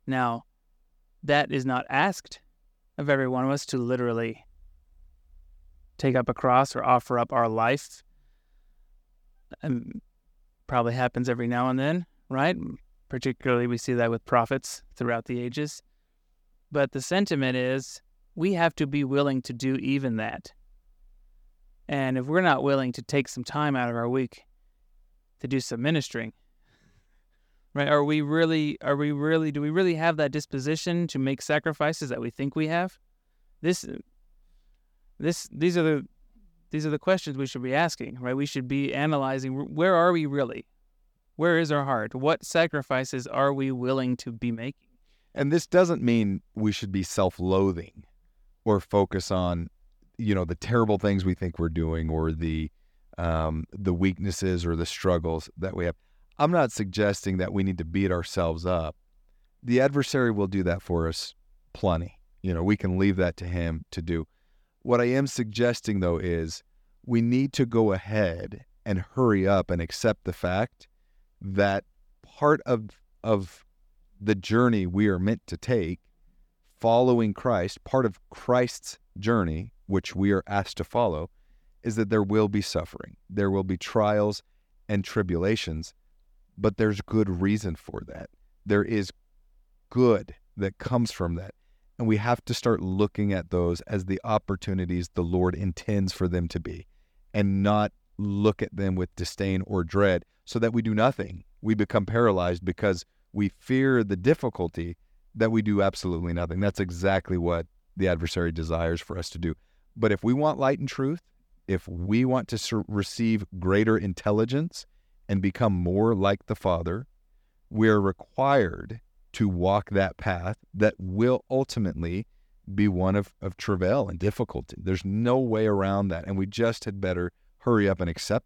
now that is not asked of every one of us to literally take up a cross or offer up our life and probably happens every now and then right particularly we see that with prophets throughout the ages but the sentiment is we have to be willing to do even that and if we're not willing to take some time out of our week to do some ministering right are we really are we really do we really have that disposition to make sacrifices that we think we have this this these are the these are the questions we should be asking right we should be analyzing where are we really where is our heart what sacrifices are we willing to be making and this doesn't mean we should be self-loathing or focus on you know the terrible things we think we're doing, or the um, the weaknesses or the struggles that we have. I'm not suggesting that we need to beat ourselves up. The adversary will do that for us plenty. You know we can leave that to him to do. What I am suggesting, though, is we need to go ahead and hurry up and accept the fact that part of of the journey we are meant to take, following Christ, part of Christ's journey. Which we are asked to follow is that there will be suffering. There will be trials and tribulations, but there's good reason for that. There is good that comes from that. And we have to start looking at those as the opportunities the Lord intends for them to be and not look at them with disdain or dread so that we do nothing. We become paralyzed because we fear the difficulty that we do absolutely nothing. That's exactly what the adversary desires for us to do. But if we want light and truth, if we want to receive greater intelligence and become more like the Father, we are required to walk that path that will ultimately be one of, of travail and difficulty. There's no way around that. And we just had better hurry up and